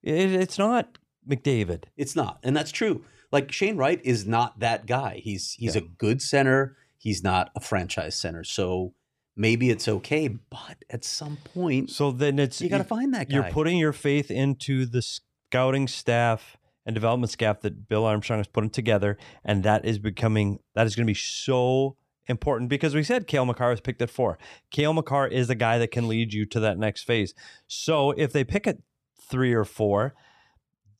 anyway it's not mcdavid it's not and that's true like Shane Wright is not that guy. He's he's yeah. a good center. He's not a franchise center. So maybe it's okay, but at some point So then it's you gotta you, find that guy. You're putting your faith into the scouting staff and development staff that Bill Armstrong has putting together. And that is becoming that is gonna be so important because we said Kale McCarr was picked at four. Kale McCarr is the guy that can lead you to that next phase. So if they pick at three or four,